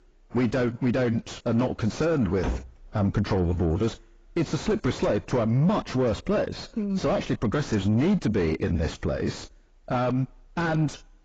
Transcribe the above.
We don't, we don't are not concerned with um, control of borders. It's a slippery slope to a much worse place. So, actually, progressives need to be in this place. Um, and,